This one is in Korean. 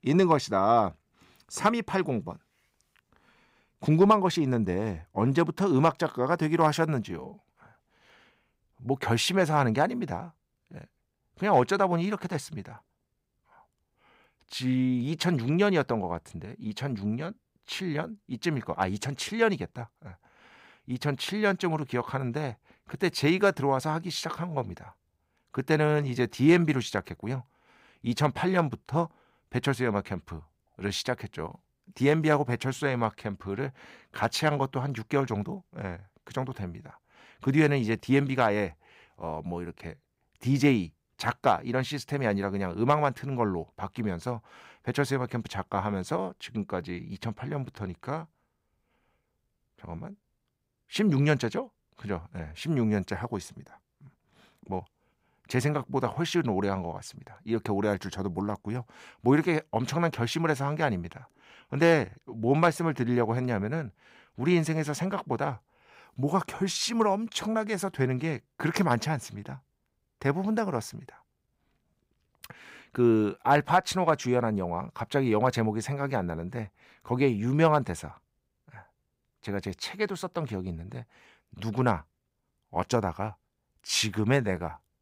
있는 것이다. 3280번. 궁금한 것이 있는데, 언제부터 음악 작가가 되기로 하셨는지요? 뭐 결심해서 하는 게 아닙니다. 그냥 어쩌다 보니 이렇게 됐습니다. 2006년이었던 것 같은데, 2006년? 7년? 이쯤일 거, 아, 2007년이겠다. 2007년쯤으로 기억하는데, 그때 제 J가 들어와서 하기 시작한 겁니다. 그때는 이제 DMB로 시작했고요. 2008년부터 배철수의 음악 캠프를 시작했죠. DMB하고 배철수의 음악 캠프를 같이 한 것도 한 6개월 정도? 예, 네, 그 정도 됩니다. 그 뒤에는 이제 DMB가 아예, 어, 뭐 이렇게 DJ, 작가, 이런 시스템이 아니라 그냥 음악만 트는 걸로 바뀌면서, 배철 세마 캠프 작가 하면서, 지금까지 2008년부터니까, 잠깐만. 16년째죠? 그죠? 네, 16년째 하고 있습니다. 뭐, 제 생각보다 훨씬 오래 한것 같습니다. 이렇게 오래 할줄 저도 몰랐고요. 뭐 이렇게 엄청난 결심을 해서 한게 아닙니다. 근데, 뭔 말씀을 드리려고 했냐면은, 우리 인생에서 생각보다, 뭐가 결심을 엄청나게 해서 되는 게 그렇게 많지 않습니다. 대부분 다 그렇습니다. 그, 알 파치노가 주연한 영화, 갑자기 영화 제목이 생각이 안 나는데, 거기에 유명한 대사, 제가 제 책에도 썼던 기억이 있는데, 누구나 어쩌다가 지금의 내가